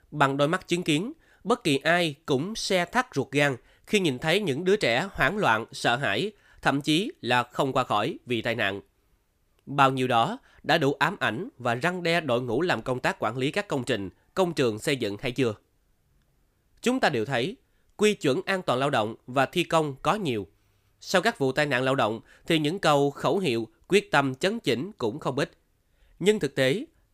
bằng đôi mắt chứng kiến, bất kỳ ai cũng xe thắt ruột gan khi nhìn thấy những đứa trẻ hoảng loạn, sợ hãi, thậm chí là không qua khỏi vì tai nạn. Bao nhiêu đó đã đủ ám ảnh và răng đe đội ngũ làm công tác quản lý các công trình, công trường xây dựng hay chưa. Chúng ta đều thấy, quy chuẩn an toàn lao động và thi công có nhiều. Sau các vụ tai nạn lao động thì những câu khẩu hiệu quyết tâm chấn chỉnh cũng không ít. Nhưng thực tế,